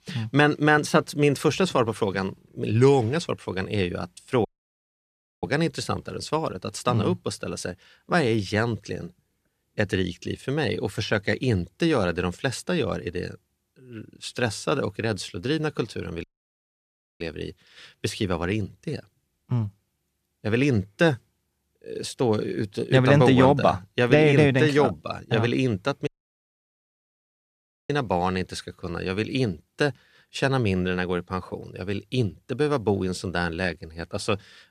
Mm. Men mitt första svar på frågan, min långa svar på frågan är ju att frågan är intressantare än svaret. Att stanna mm. upp och ställa sig, vad är egentligen ett rikt liv för mig och försöka inte göra det de flesta gör i den stressade och rädslodrivna kulturen vi lever i, beskriva vad det inte är. Mm. Jag vill inte stå utan boende. Jag vill inte boende. jobba. Jag vill, Nej, inte jobba. Ja. jag vill inte att mina barn inte ska kunna, jag vill inte tjäna mindre när jag går i pension. Jag vill inte behöva bo i en sån där lägenhet. Alltså,